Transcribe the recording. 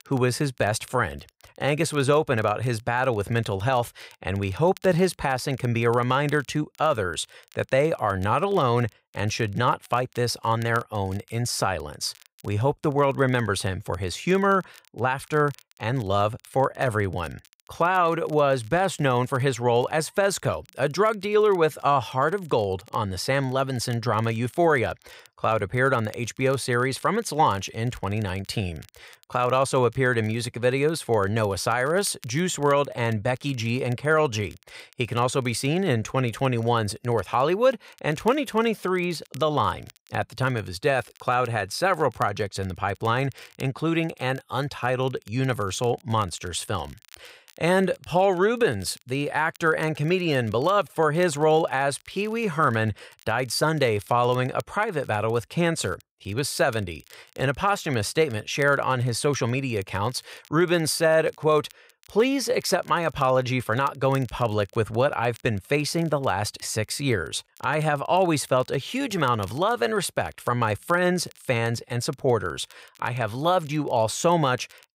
who was his best friend. Angus was open about his battle with mental health, and we hope that his passing can be a reminder to others that they are not alone and should not fight this on their own in silence. We hope the world remembers him for his humor, laughter, and love for everyone. Cloud was best known for his role as Fezco, a drug dealer with a heart of gold on the Sam Levinson drama Euphoria. Cloud appeared on the HBO series from its launch in 2019. Cloud also appeared in music videos for Noah Cyrus, Juice World, and Becky G. and Carol G. He can also be seen in 2021's North Hollywood and 2023's The Line. At the time of his death, Cloud had several projects in the pipeline, including an untitled Universal Monsters film. And Paul Rubens, the actor and comedian beloved for his role as Pee Wee Herman, died Sunday following a private battle with cancer. He was 70. In a posthumous statement shared on his social media accounts, Rubens said, quote, Please accept my apology for not going public with what I've been facing the last six years. I have always felt a huge amount of love and respect from my friends, fans, and supporters. I have loved you all so much